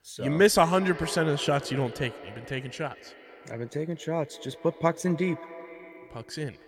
So. You miss 100% of the shots you don't take. You've been taking shots. I've been taking shots. Just put pucks in deep. Pucks in.